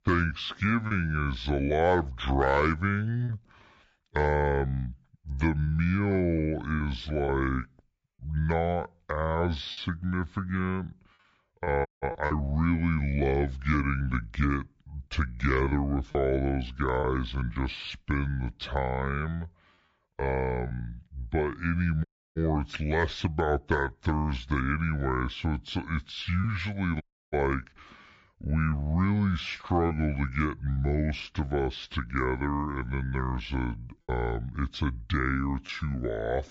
Thanksgiving is a lot of driving. Um, the meal is like not as significant. Uh, I really love getting to get together with all those guys and just spend the time. Um, but anymore, it's less about that Thursday anyway. So it's it's usually like. We really struggle to get most of us together, and then there's a um, it's a day or two off